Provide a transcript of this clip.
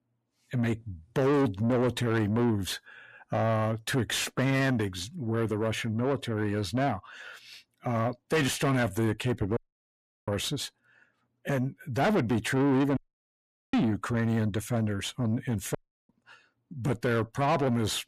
and make bold military moves uh, to expand ex- where the russian military is now. Uh, they just don't have the capability resources. and that would be true even any ukrainian defenders on, in front them but their problem is,